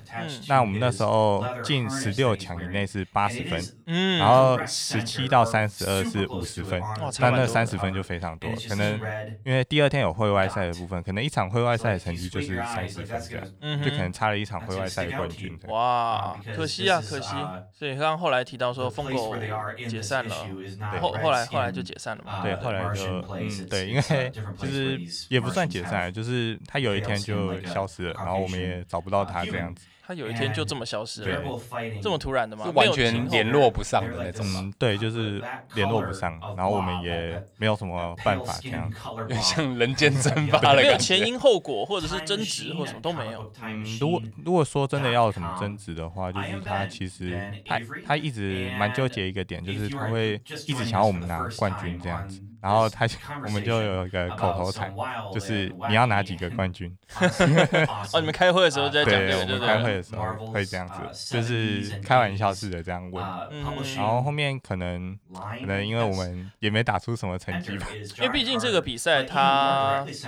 。嗯，那我们那时候进十六强以内是八十分，嗯，然后十七到三十二是五十分。哇，差了那三十分就非常多。可能因为第二天有会外赛的部分、嗯，可能一场会外赛的成绩就是三十分这样。嗯，就可能差了一场会外赛的冠军。哇，可惜啊，可惜。所以刚刚后来提到说疯狗解散了，對后后来后来就解散了嘛？对，對對對后来就嗯，对，因为其实。也不算解散了，就是他有一天就消失了，然后我们也找不到他这样子。他有一天就这么消失了，对，这么突然的吗？完全联络不上的那种吗？嗯，对，就是联络不上，然后我们也没有什么办法这样子，有点像人间蒸发了 ，没有前因后果，或者是争执或者什么都没有。嗯，如果如果说真的要有什么争执的话，就是他其实他他一直蛮纠结一个点，就是他会一直想要我们拿冠军这样子，然后他我们就有一个口头禅。就是你要拿几个冠军 ？哦，你们开会的时候就在讲对对对，對开会的时候会这样子，就是开玩笑似的这样问，嗯嗯，然后后面可能可能因为我们也没打出什么成绩吧，因为毕竟这个比赛它。